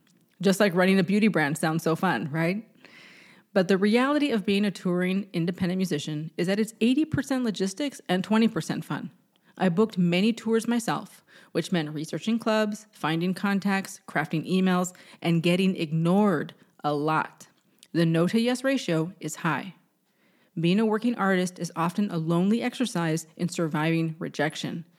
Just like running a beauty brand sounds so fun, right? But the reality of being a touring independent musician is that it's 80% logistics and 20% fun. I booked many tours myself, which meant researching clubs, finding contacts, crafting emails, and getting ignored. A lot. The no to yes ratio is high. Being a working artist is often a lonely exercise in surviving rejection.